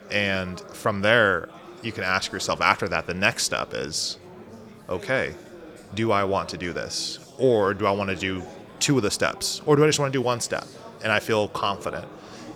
and from there, you can ask yourself after that, the next step is. Okay, do I want to do this? Or do I want to do two of the steps? Or do I just want to do one step? And I feel confident.